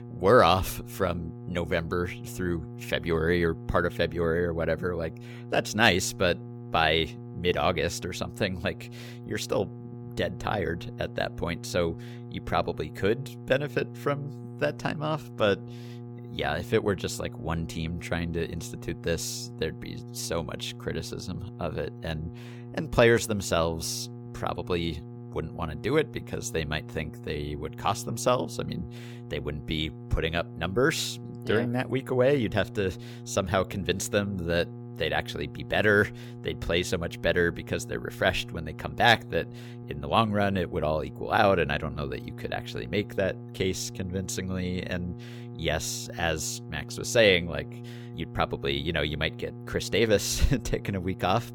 were off from november through february or part of february or whatever like that's nice but by mid August or something, like you're still dead tired at that point. So you probably could benefit from that time off. But yeah, if it were just like one team trying to institute this, there'd be so much criticism of it. And, and players themselves probably wouldn't want to do it because they might think they would cost themselves. I mean, they wouldn't be putting up numbers during yeah. that week away. You'd have to somehow convince them that. They'd actually be better. They'd play so much better because they're refreshed when they come back that in the long run, it would all equal out. And I don't know that you could actually make that case convincingly. And yes, as Max was saying, like you'd probably, you know, you might get Chris Davis taking a week off,